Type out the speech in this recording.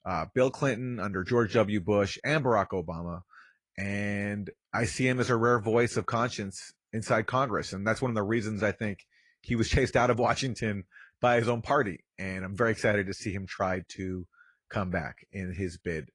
uh, Bill Clinton, under George W. Bush, and Barack Obama. And I see him as a rare voice of conscience inside Congress. And that's one of the reasons I think he was chased out of Washington. By his own party. And I'm very excited to see him try to come back in his bid